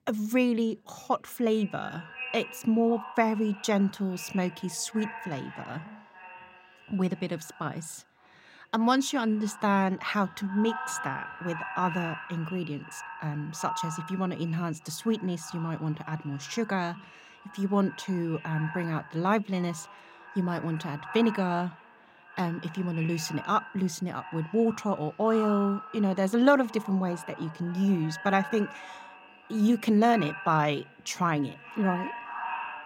a really hot flavour. It's more very gentle, smoky, sweet flavour with a bit of spice. And once you understand how to mix that with other ingredients, um, such as if you want to enhance the sweetness, you might want to add more sugar. If you want to um, bring out the liveliness, you might want to add vinegar. Um, if you want to loosen it up, loosen it up with water or oil. You know, there's a lot of different ways that you can use, but I think you can learn it by trying it. Right.